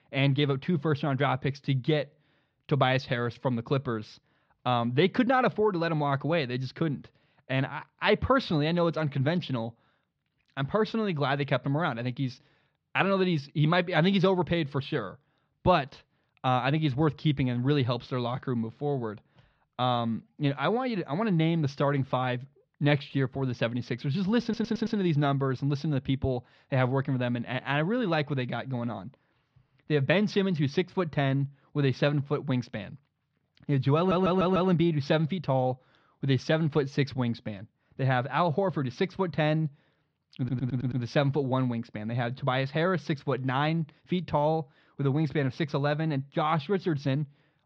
and gave up two first round draft picks to get Tobias Harris from the Clippers. Um, they could not afford to let him walk away. They just couldn't. And I, I personally, I know it's unconventional. I'm personally glad they kept him around. I think he's, I don't know that he's, he might be, I think he's overpaid for sure, but uh, I think he's worth keeping and really helps their locker room move forward. Um, you know, I want you to, I want to name the starting five. Next year for the 76ers just listen to these numbers and listen to the people they have working for them, and, and I really like what they got going on. They have Ben Simmons, who's six foot ten with a seven foot wingspan. They have Joel Embiid, who's seven feet tall with a seven foot six wingspan. They have Al Horford, who's six foot ten with a seven foot one wingspan. They have Tobias Harris, six foot nine feet tall with a wingspan of six eleven, and Josh Richardson,